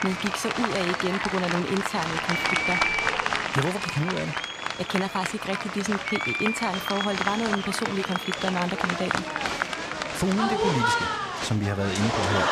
man gik så ud af igen på grund af nogle interne konflikter. Ja, hvorfor gik han ud af det? Jeg kender faktisk ikke rigtigt de sådan, interne forhold. Det var noget af personlige konflikter med andre kandidater. For uden det politiske, som vi har været inde på her,